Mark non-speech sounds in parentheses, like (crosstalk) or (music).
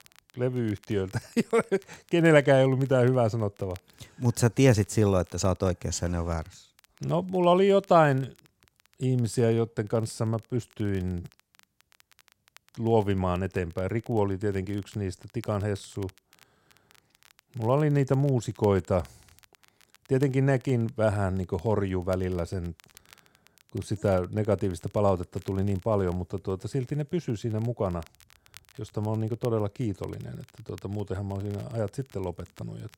levyyhtiöiltä, (lipäätä) kenelläkään ei ollut mitään hyvää sanottavaa. Mutta sä tiesit silloin, että sä oot oikeassa ne on väärässä. No mulla oli jotain ihmisiä, joiden kanssa mä pystyin luovimaan eteenpäin. Riku oli tietenkin yksi niistä, Tikan Hessu. Mulla oli niitä muusikoita tietenkin nekin vähän niin horju välillä sen, kun sitä negatiivista palautetta tuli niin paljon, mutta tuota, silti ne pysyy siinä mukana, josta mä oon niin todella kiitollinen. Että tuota, muutenhan mä olen siinä ajat sitten lopettanut.